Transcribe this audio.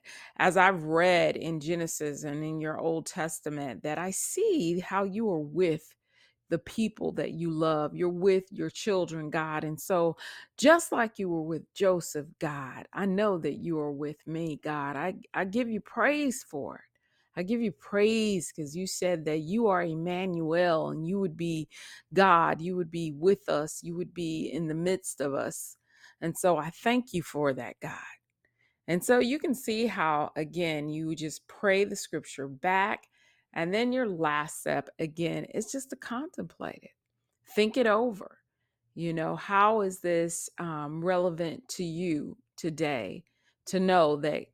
as I've read in Genesis and in your Old Testament, that I see how you are with. The people that you love. You're with your children, God. And so, just like you were with Joseph, God, I know that you are with me, God. I, I give you praise for it. I give you praise because you said that you are Emmanuel and you would be God. You would be with us. You would be in the midst of us. And so, I thank you for that, God. And so, you can see how, again, you just pray the scripture back. And then your last step again is just to contemplate it. Think it over. You know, how is this um, relevant to you today to know that